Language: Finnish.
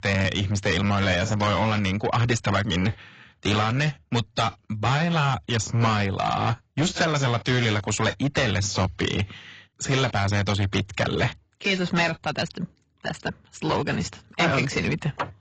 ihmisten ilmoille ja se voi olla niin ahdistavakin tilanne, mutta bailaa ja smilaa. Just sellaisella tyylillä, kun sulle itselle sopii. Sillä pääsee tosi pitkälle. Kiitos Mertta tästä, tästä sloganista. En Ai keksi